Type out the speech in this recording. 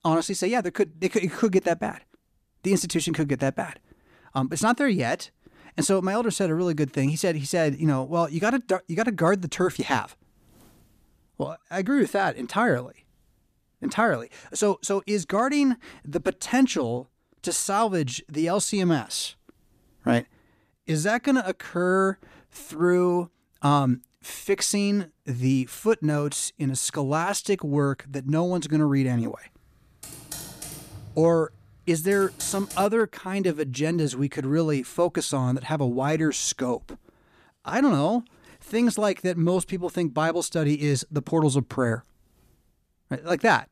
honestly say, yeah, there could it could, it could get that bad. The institution could get that bad. Um, but it's not there yet. And so my elder said a really good thing. He said, he said, you know, well, you got to, you got to guard the turf you have. Well, I agree with that entirely, entirely. So, so is guarding the potential to salvage the LCMS, right? right? Is that going to occur through um, fixing the footnotes in a scholastic work that no one's going to read anyway? Or is there some other kind of agendas we could really focus on that have a wider scope? I don't know. Things like that most people think Bible study is the portals of prayer, right? like that,